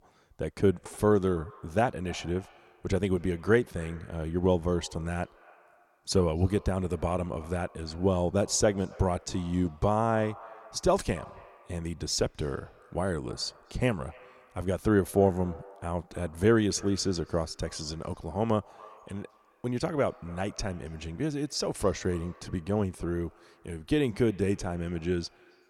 that could further that initiative which i think would be a great thing uh, you're well versed on that so uh, we'll get down to the bottom of that as well that segment brought to you by stealthcam and the deceptor wireless camera i've got three or four of them out at various leases across texas and oklahoma and when you talk about nighttime imaging, because it's so frustrating to be going through you know getting good daytime images,